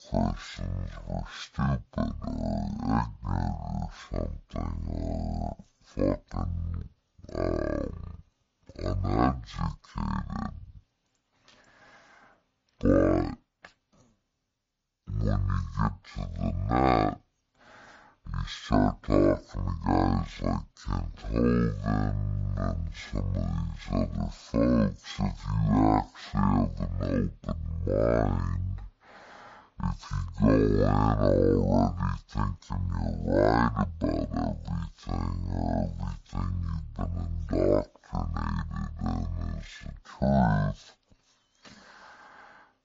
Christians were stupid or ignorant or something or fucking um, uneducated. But when you get to the net, you start talking to guys like kent hovind and some of these other folks if you actually have an open mind if you go in already thinking you're right about everything or everything you've been indoctrinated in is the truth